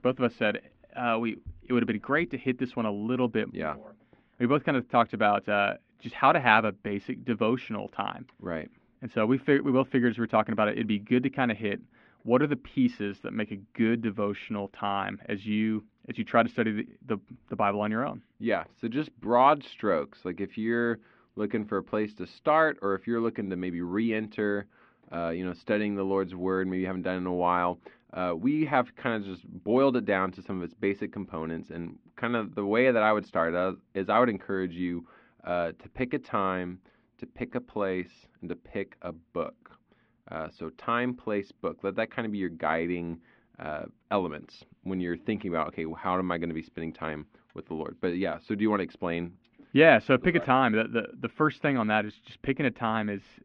both of us said uh, we it would have been great to hit this one a little bit more yeah. we both kind of talked about uh, just how to have a basic devotional time right. And so we fig- we both figured as we we're talking about it, it'd be good to kind of hit what are the pieces that make a good devotional time as you as you try to study the the, the Bible on your own. Yeah. So just broad strokes, like if you're looking for a place to start, or if you're looking to maybe re-enter, uh, you know, studying the Lord's Word, maybe you haven't done it in a while. Uh, we have kind of just boiled it down to some of its basic components, and kind of the way that I would start uh, is I would encourage you uh, to pick a time to pick a place and to pick a book uh, so time place book let that kind of be your guiding uh, elements when you're thinking about okay well, how am i going to be spending time with the lord but yeah so do you want to explain yeah. So really pick right. a time. The, the, the first thing on that is just picking a time is,